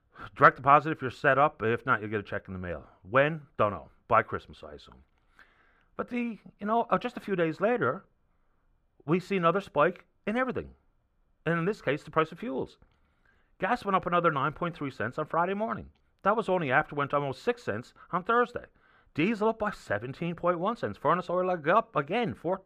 Direct deposit if you're set up. If not, you'll get a check in the mail. When? Don't know. By Christmas, I assume. But the you know, just a few days later, we see another spike in everything, and in this case, the price of fuels. Gas went up another nine point three cents on Friday morning. That was only after it went almost six cents on Thursday. Diesel up by seventeen point one cents. Furnace oil up again